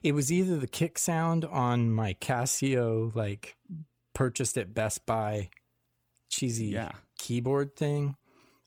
It was either the kick sound on my Casio, like purchased at Best Buy cheesy yeah. keyboard thing,